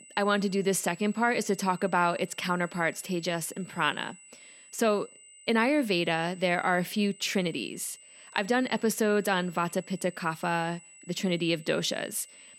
I wanted to do this second part is to talk about its counterparts, tejas and prana. So in Ayurveda, there are a few trinities i've done episodes on vata-pitta-kapha the trinity of doshas